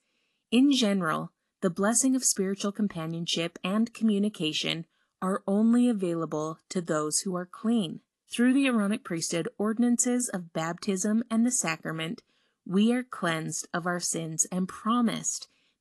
In general, the blessing of spiritual companionship and communication are only available to those who are clean. Through the Aaronic priesthood, ordinances of baptism, and the sacrament, we are cleansed of our sins and promised